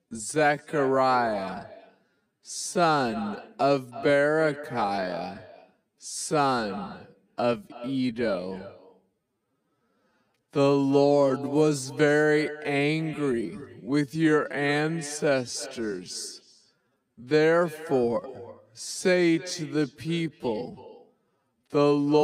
zechariah son of berechiah son of edo the lord was very angry with your ancestors therefore say to the people the